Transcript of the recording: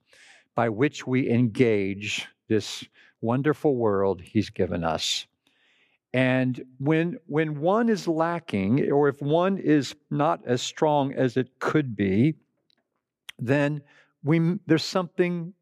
by which we engage this wonderful world he's given us. And when when one is lacking, or if one is not as strong as it could be, then we, there's, something,